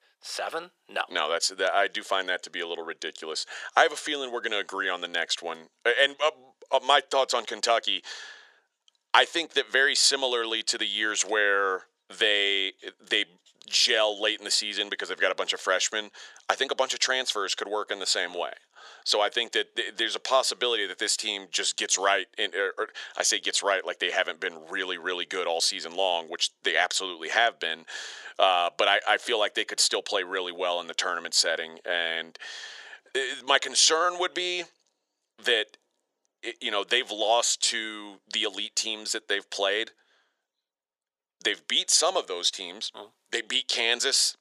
7? No. No, that's that I do find that to be a little ridiculous. I have a feeling we're going to agree on the next one. And uh, uh, my thoughts on Kentucky, I think that very similarly to the years where they they gel late in the season because they've got a bunch of freshmen i think a bunch of transfers could work in the same way so i think that th- there's a possibility that this team just gets right in, or, or i say gets right like they haven't been really really good all season long which they absolutely have been uh but i i feel like they could still play really well in the tournament setting and it, my concern would be that it, you know they've lost to the elite teams that they've played They've beat some of those teams. Mm-hmm. They beat Kansas